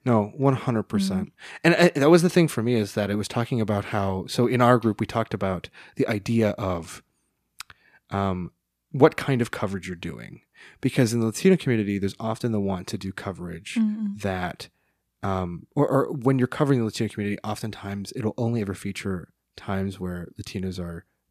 no 100% mm-hmm. and, and that was the thing for me is that it was talking about how so in our group we talked about the idea of um, what kind of coverage you're doing because in the latino community there's often the want to do coverage mm-hmm. that um, or, or when you're covering the latino community oftentimes it'll only ever feature times where Latinos are